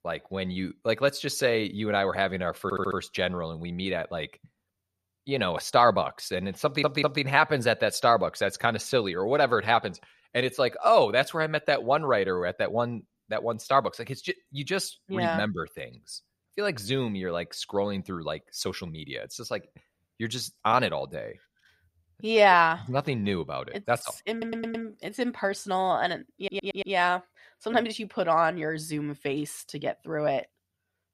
like when you like let's just say you and I were having our first general and we meet at like you know, a Starbucks and then something happens at that Starbucks that's kind of silly or whatever it happens, and it's like, Oh, that's where I met that one writer at that one that one Starbucks. Like it's just you just remember yeah. things. I feel like Zoom, you're like scrolling through like social media. It's just like you're just on it all day. Yeah. There's nothing new about it. It's, That's all. In, it's impersonal. And it, yeah, sometimes yeah. you put on your Zoom face to get through it